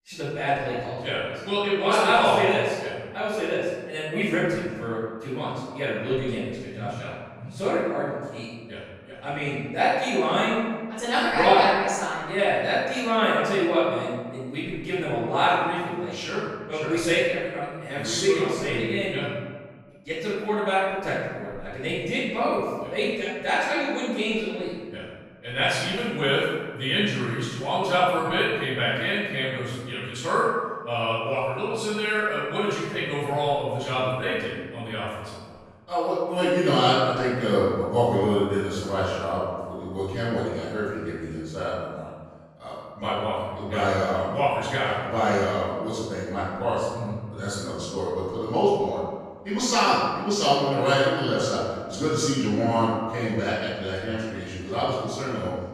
just a bad play call. Is yeah. This. Well, it was the I, call. I will say this. Yeah. I will say this. And it, we've ripped him for two months. He had a really good game yesterday, Josh mm-hmm. Allen. Mm-hmm. So did Arden Key. Yeah. Yeah. I mean, mm-hmm. that D line. That's another guy you got to re sign. Yeah. That D line, I'll tell you what, man. And we've been giving them a lot of grief of late. Sure. But sure. we say it every, I'm, every and week, smoke, and I'll say and, it again. Yeah. Get to the quarterback, protect the quarterback, and they did both. Yeah. They that's how you win games in the league. Yeah, and that's even with the injuries. Jawan was out for a bit, came back in. Cam goes, you know, gets hurt. Uh, Walker Little's in there. Uh, what did you think overall of the job that they did on the offensive line? Uh, well, you know, I, I think um, Walker Little did a suffice job. For, well, Cam wasn't got hurt, if he didn't get beat inside. But Mark. Uh, Mark by Walker m- m- yeah. by uh, Walker's guy uh, by uh, what's his name, Michael Parson. But mm-hmm. well, that's another story. But for the most part. He was solid. He was solid on the right and the left side. It was good to see Jawan came back after that hamstring issue because I was concerned on